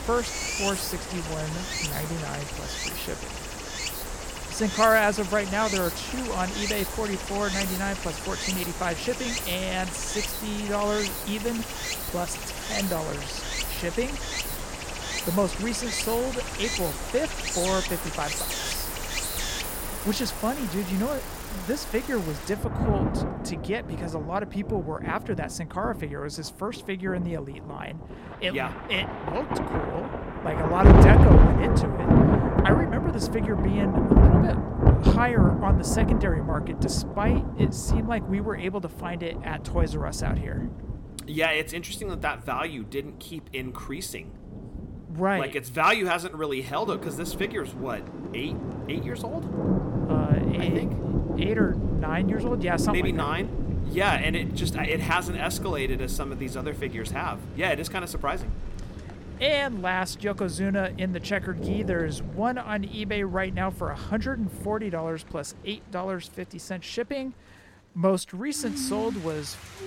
1st, for $61.99 plus free shipping. Sincara, as of right now, there are two on eBay, $44.99 plus $14.85 shipping, and $60 even plus $10 shipping the most recent sold april 5th for 55 bucks which is funny dude you know what this figure was difficult to get because a lot of people were after that sankara figure it was his first figure in the elite line it, yeah. it looked cool like a lot of deco went into it i remember this figure being a little bit higher on the secondary market despite it seemed like we were able to find it at toys r us out here yeah it's interesting that that value didn't keep increasing Right. Like its value hasn't really held up cuz this figure is what 8 8 years old? Uh eight, I think 8 or 9 years old. Yeah, something Maybe like Maybe 9? Yeah, and it just it hasn't escalated as some of these other figures have. Yeah, it is kind of surprising. And last Yokozuna in the checkered gi there is one on eBay right now for $140 plus $8.50 shipping. Most recent sold was